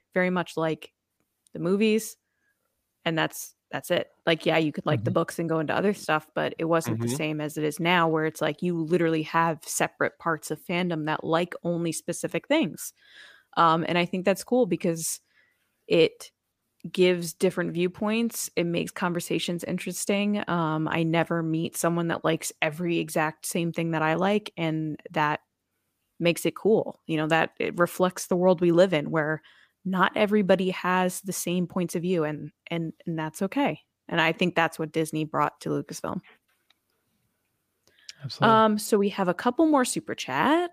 very much like the movies, and that's that's it. Like, yeah, you could like mm-hmm. the books and go into other stuff, but it wasn't mm-hmm. the same as it is now, where it's like you literally have separate parts of fandom that like only specific things. Um, and I think that's cool because it gives different viewpoints. It makes conversations interesting. Um, I never meet someone that likes every exact same thing that I like, and that. Makes it cool, you know that it reflects the world we live in, where not everybody has the same points of view, and and and that's okay. And I think that's what Disney brought to Lucasfilm. Absolutely. Um, so we have a couple more super